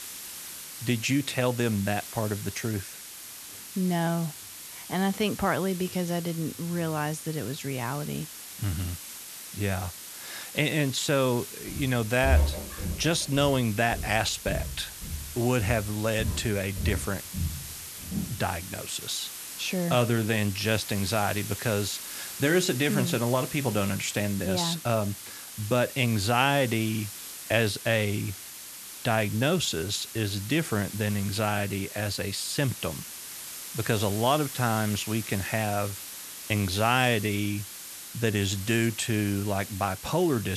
did you tell them that part of the truth? No and I think partly because I didn't realize that it was reality mm-hmm. yeah and, and so you know that just knowing that aspect, Would have led to a different diagnosis. Sure. Other than just anxiety, because there is a difference, Mm. and a lot of people don't understand this. um, But anxiety as a diagnosis is different than anxiety as a symptom, because a lot of times we can have anxiety that is due to like bipolar